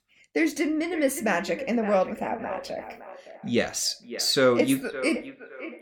There's de minimis magic in the world without magic. Yes. So it's you... the, it